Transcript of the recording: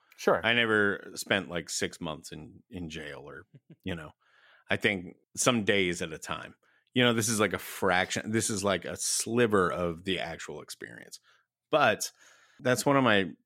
sure, I never spent like six months in in jail, or you know, I think some days at a time. You know, this is like a fraction. This is like a sliver of the actual experience, but. That's one of my